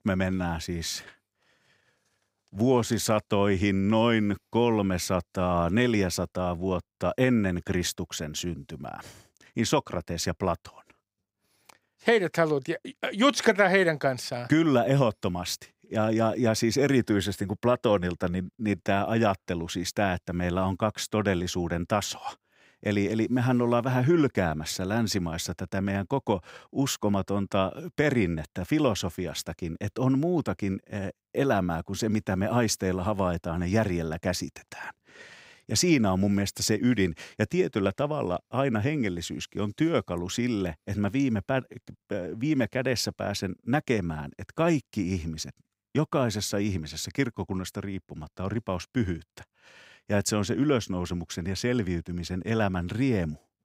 me mennään siis vuosisatoihin noin 300-400 vuotta ennen Kristuksen syntymää. Niin Sokrates ja Platon. Heidät haluat, jutskata heidän kanssaan. Kyllä, ehdottomasti. Ja, ja, ja siis erityisesti kuin Platonilta, niin, niin tämä ajattelu siis tämä, että meillä on kaksi todellisuuden tasoa. Eli, eli mehän ollaan vähän hylkäämässä länsimaissa tätä meidän koko uskomatonta perinnettä, filosofiastakin, että on muutakin elämää kuin se, mitä me aisteilla havaitaan ja järjellä käsitetään. Ja siinä on mun mielestä se ydin. Ja tietyllä tavalla aina hengellisyyskin on työkalu sille, että mä viime, pä- viime kädessä pääsen näkemään, että kaikki ihmiset, jokaisessa ihmisessä, kirkkokunnasta riippumatta, on pyhyyttä. Ja että se on se ylösnousemuksen ja selviytymisen elämän riemu,